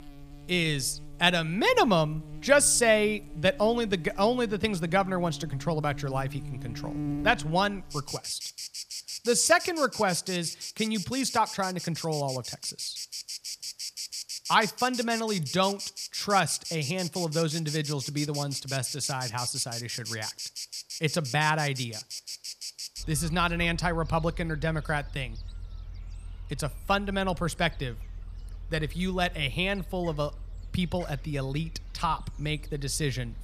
is at a minimum just say that only the only the things the governor wants to control about your life he can control that's one request the second request is can you please stop trying to control all of texas i fundamentally don't trust a handful of those individuals to be the ones to best decide how society should react it's a bad idea this is not an anti-republican or democrat thing it's a fundamental perspective that if you let a handful of a People at the elite top make the decision